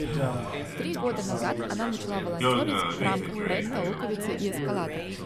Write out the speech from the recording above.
Три года назад она начала волонтерить в рамках проекта «Луковица и эскалатор»,